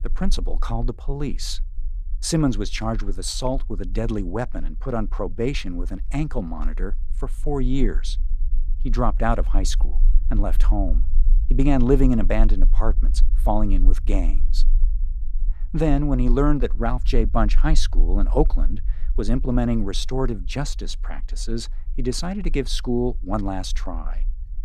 The principal called the police. Simmons was charged with assault with a deadly weapon and put on probation with an ankle monitor for four years. He dropped out of high school and left home. He began living in abandoned apartments, falling in with gangs. Then, when he learned that Ralph J. Bunch High School in Oakland was implementing restorative justice practices, he decided to give school one last try.